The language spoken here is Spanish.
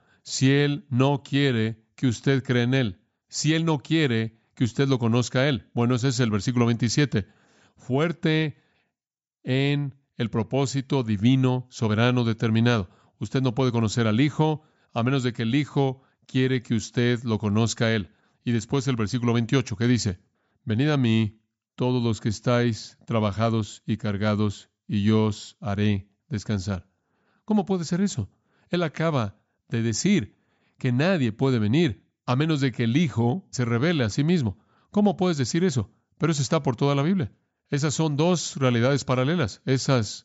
si Él no quiere que usted cree en Él. Si Él no quiere que usted lo conozca a Él. Bueno, ese es el versículo 27. Fuerte en el propósito divino, soberano, determinado. Usted no puede conocer al Hijo a menos de que el Hijo quiere que usted lo conozca a Él. Y después el versículo 28 que dice, Venid a mí todos los que estáis trabajados y cargados y yo os haré descansar. ¿Cómo puede ser eso? Él acaba de decir que nadie puede venir a menos de que el Hijo se revele a sí mismo. ¿Cómo puedes decir eso? Pero eso está por toda la Biblia. Esas son dos realidades paralelas, esas